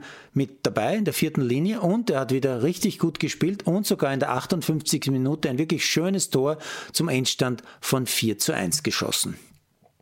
mit dabei, in der vierten Linie. Und er hat wieder richtig gut gespielt und sogar in der 58. Minute ein wirklich schönes Tor zum Endstand von 4 zu 1 geschossen.